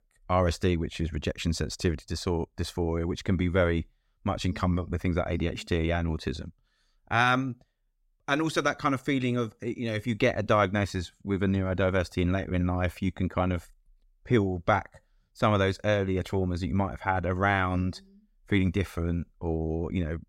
rsd which is rejection sensitivity disorder dysphoria which can be very much incumbent with things like adhd and autism um and also that kind of feeling of you know if you get a diagnosis with a neurodiversity in later in life you can kind of Peel back some of those earlier traumas that you might have had around mm-hmm. feeling different, or you know.